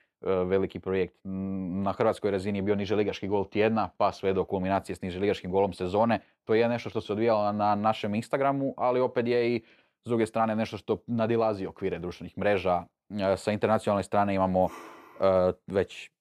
e, Veliki projekt N- na hrvatskoj rezini je bio Niželigaški gol tjedna Pa sve do kulminacije s Niželigaškim golom sezone To je nešto što se odvijalo na našem Instagramu, ali opet je i S druge strane nešto što nadilazi okvire društvenih mreža e, Sa internacionalne strane imamo već